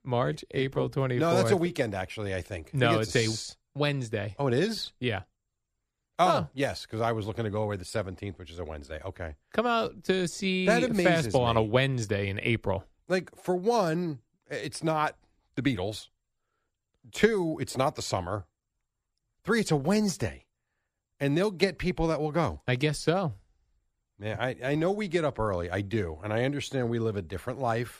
March, April 24th. No, that's a weekend, actually, I think. No, I it's a s- Wednesday. Oh, it is? Yeah. Oh, oh. yes, because I was looking to go away the 17th, which is a Wednesday. Okay. Come out to see that fastball me. on a Wednesday in April. Like, for one, it's not the Beatles. Two, it's not the summer. Three, it's a Wednesday. And they'll get people that will go. I guess so. Yeah, I, I know we get up early. I do, and I understand we live a different life